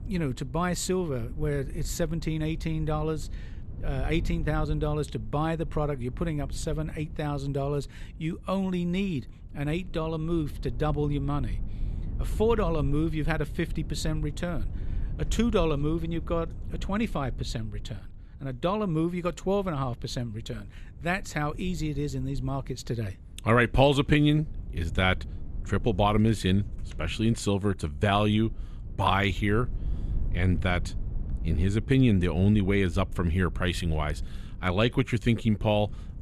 you know to buy silver where it's $17 $18 uh, 18000 thousand to buy the product you're putting up $7 8000 thousand you only need an $8 move to double your money a $4 move you've had a 50% return a $2 move and you've got a 25% return and a dollar move you've got 12.5% return that's how easy it is in these markets today all right paul's opinion is that triple bottom is in especially in silver it's a value buy here and that in his opinion, the only way is up from here pricing wise. I like what you're thinking, Paul.